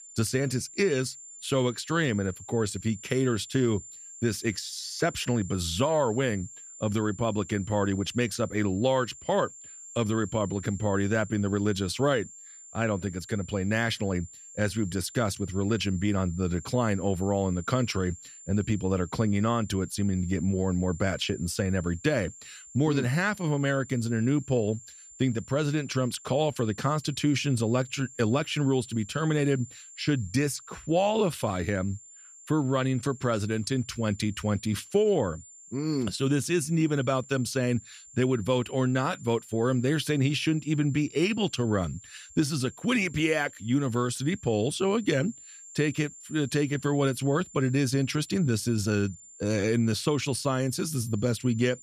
DeSantis is so extreme. And if of course, if he caters to this exceptionally bizarre wing of the republican party which makes up a large part of the republican party that being the religious right i don't think it's going to play nationally as we've discussed with religion being on the decline overall in the country and the people that are clinging on to it seeming to get more and more batshit insane every day more than half of americans in a new poll think that president trump's call for the constitution's election rules to be terminated should disqualify him for running for president in 2024 Mm. So this isn't even about them saying they would vote or not vote for him. They're saying he shouldn't even be able to run. This is a Quinnipiac University poll. So again, take it take it for what it's worth. But it is interesting. This is a uh, in the social sciences. This is the best we get